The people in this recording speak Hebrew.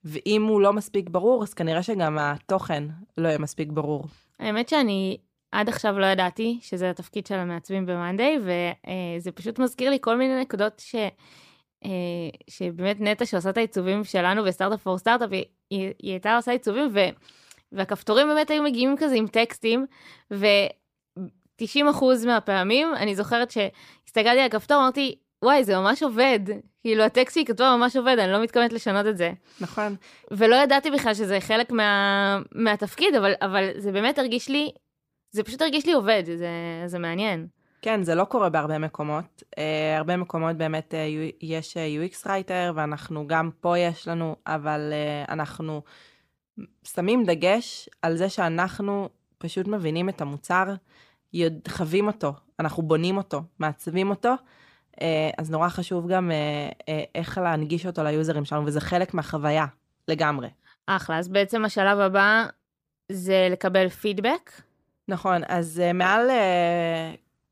ואם הוא לא מספיק ברור, אז כנראה שגם התוכן לא יהיה מספיק ברור. האמת שאני... עד עכשיו לא ידעתי שזה התפקיד של המעצבים ב-Monday, וזה uh, פשוט מזכיר לי כל מיני נקדות ש, uh, שבאמת נטע שעושה את העיצובים שלנו בסטארט-אפ פור סטארט-אפ, היא הייתה עושה עיצובים, והכפתורים באמת היו מגיעים כזה עם טקסטים, ו-90% מהפעמים, אני זוכרת שהסתגלתי על הכפתור, אמרתי, וואי, זה ממש עובד, כאילו לא, הטקסט הטקסטים כתובה ממש עובד, אני לא מתכוונת לשנות את זה. נכון. ולא ידעתי בכלל שזה חלק מה, מהתפקיד, אבל, אבל זה באמת הרגיש לי... זה פשוט הרגיש לי עובד, זה, זה מעניין. כן, זה לא קורה בהרבה מקומות. Uh, הרבה מקומות באמת uh, יש uh, UX רייטר, ואנחנו, גם פה יש לנו, אבל uh, אנחנו שמים דגש על זה שאנחנו פשוט מבינים את המוצר, חווים אותו, אנחנו בונים אותו, מעצבים אותו, uh, אז נורא חשוב גם uh, uh, איך להנגיש אותו ליוזרים שלנו, וזה חלק מהחוויה, לגמרי. אחלה, אז בעצם השלב הבא זה לקבל פידבק. נכון, אז uh, מעל uh,